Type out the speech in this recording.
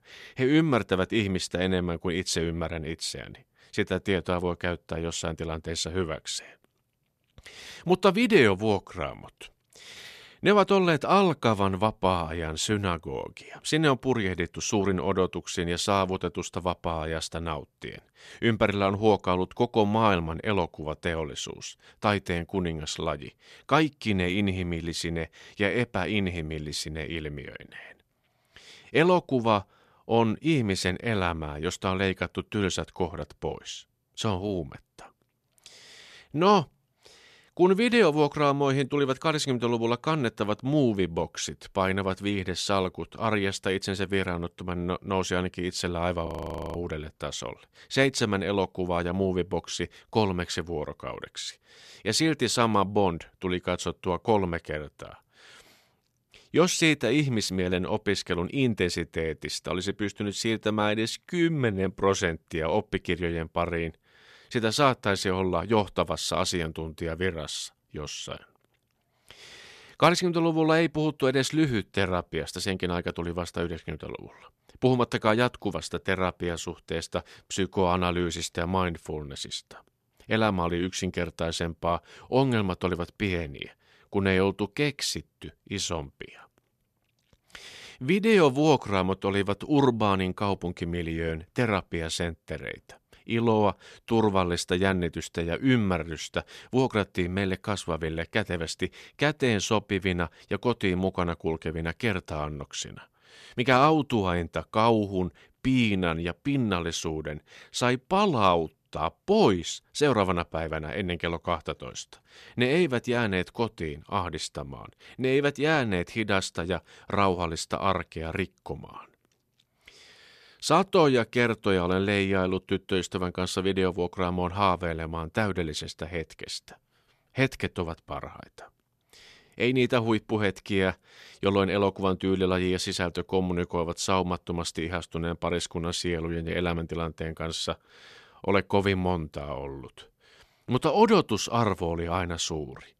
He ymmärtävät ihmistä enemmän kuin itse ymmärrän itseäni. Sitä tietoa voi käyttää jossain tilanteessa hyväkseen. Mutta videovuokraamot. Ne ovat olleet alkavan vapaa-ajan synagogia. Sinne on purjehdittu suurin odotuksin ja saavutetusta vapaa-ajasta nauttien. Ympärillä on huokailut koko maailman elokuvateollisuus, taiteen kuningaslaji, kaikki ne inhimillisine ja epäinhimillisine ilmiöineen. Elokuva on ihmisen elämää, josta on leikattu tylsät kohdat pois. Se on huumetta. No! Kun videovuokraamoihin tulivat 80-luvulla kannettavat movieboxit, painavat viihdesalkut, arjesta itsensä viranottoman nousi ainakin itsellä aivan uudelle tasolle. Seitsemän elokuvaa ja movieboxi kolmeksi vuorokaudeksi. Ja silti sama Bond tuli katsottua kolme kertaa. Jos siitä ihmismielen opiskelun intensiteetistä olisi pystynyt siirtämään edes 10 prosenttia oppikirjojen pariin, sitä saattaisi olla johtavassa asiantuntijavirassa. Jossain. 80-luvulla ei puhuttu edes lyhytterapiasta, senkin aika tuli vasta 90-luvulla. Puhumattakaan jatkuvasta terapiasuhteesta, psykoanalyysistä ja mindfulnessista. Elämä oli yksinkertaisempaa, ongelmat olivat pieniä, kun ei oltu keksitty isompia. Videovuokraamot olivat urbaanin kaupunkimiljöön terapiasenttereitä. Iloa, turvallista jännitystä ja ymmärrystä vuokrattiin meille kasvaville kätevästi käteen sopivina ja kotiin mukana kulkevina kertaannoksina. Mikä autuainta, kauhun, piinan ja pinnallisuuden sai palauttaa pois seuraavana päivänä ennen kello 12. Ne eivät jääneet kotiin ahdistamaan. Ne eivät jääneet hidasta ja rauhallista arkea rikkomaan. Satoja kertoja olen leijaillut tyttöystävän kanssa videovuokraamoon haaveilemaan täydellisestä hetkestä. Hetket ovat parhaita. Ei niitä huippuhetkiä, jolloin elokuvan tyylilaji ja sisältö kommunikoivat saumattomasti ihastuneen pariskunnan sielujen ja elämäntilanteen kanssa ole kovin montaa ollut. Mutta odotusarvo oli aina suuri.